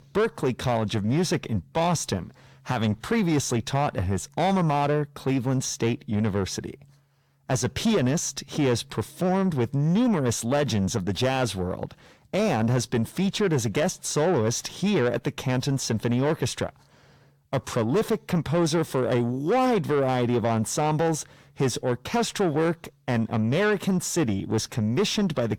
Berklee College of Music in Boston, having previously taught at his alma mater, Cleveland State University. As a pianist, he has performed with numerous legends of the jazz world and has been featured as a guest soloist here at the Canton Symphony Orchestra. A prolific composer for a wide variety of ensembles, his orchestral work an american city was commissioned by the